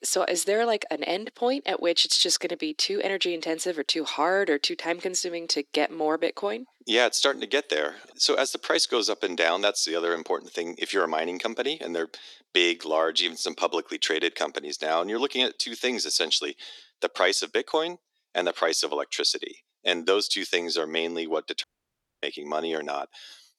So, is there like an end point at which it's just going to be too energy intensive or too hard or too time consuming to get more Bitcoin? Yeah, it's starting to get there. So, as the price goes up and down, that's the other important thing. If you're a mining company and they're big, large, even some publicly traded companies now, and you're looking at two things essentially the price of bitcoin and the price of electricity and those two things are mainly what determines making money or not